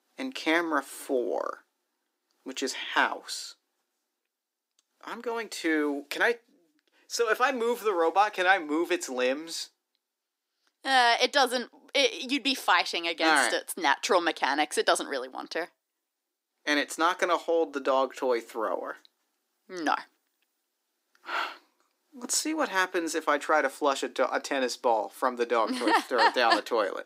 and camera four, which is house. I'm going to. Can I? So if I move the robot, can I move its limbs? Uh, it doesn't. It, you'd be fighting against right. its natural mechanics. It doesn't really want to. And it's not going to hold the dog toy thrower. No. Let's see what happens if I try to flush a, do- a tennis ball from the dog toilet to- down the